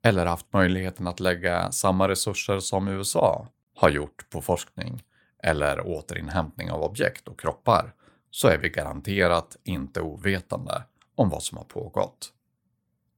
eller haft möjligheten att lägga samma resurser som USA har gjort på forskning, eller återinhämtning av objekt och kroppar, så är vi garanterat inte ovetande om vad som har pågått.